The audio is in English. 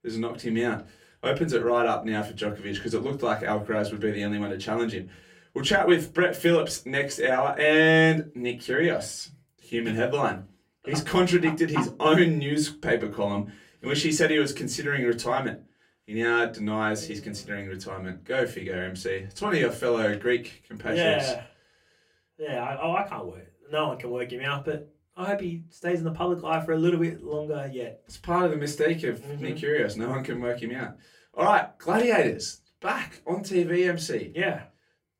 knocked him out. Opens it right up now for Djokovic because it looked like Alcaraz would be the only one to challenge him. We'll chat with Brett Phillips next hour and Nick Kurios. Human headline. he's contradicted his own newspaper column in which he said he was considering retirement. He now denies yeah. he's considering retirement. Go figure, MC. It's one of your fellow Greek compatriots. Yeah. Yeah, I, oh, I can't work. No one can work him out, but. I hope he stays in the public eye for a little bit longer. Yet it's part of the mistake of mm-hmm. Nick Curious. No one can work him out. All right, Gladiators back on TV. MC, yeah,